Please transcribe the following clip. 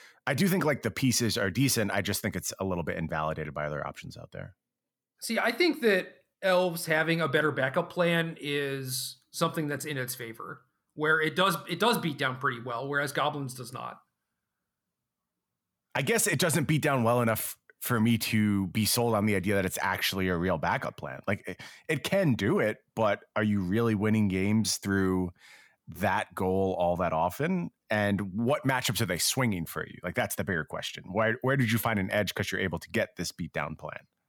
I do think like the pieces are decent. I just think it's a little bit invalidated by other options out there. See, I think that Elves having a better backup plan is something that's in its favor, where it does, it does beat down pretty well, whereas Goblins does not. I guess it doesn't beat down well enough for me to be sold on the idea that it's actually a real backup plan. Like, it, it can do it, but are you really winning games through that goal all that often? And what matchups are they swinging for you? Like, that's the bigger question. Where, where did you find an edge because you're able to get this beat down plan?